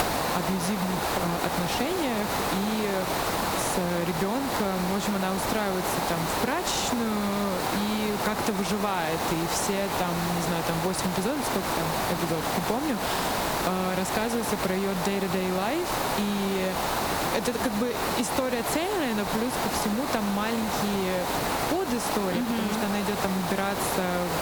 абьюзивных отношениях и с ребенком. В общем, она устраивается там в прачечную и как-то выживает. И все там, не знаю, там 8 эпизодов, сколько там эпизодов, не помню, рассказывается про ее day-to-day life. И это как бы история цельная, но плюс ко всему там маленькие под историю, mm-hmm. потому что она идет там убираться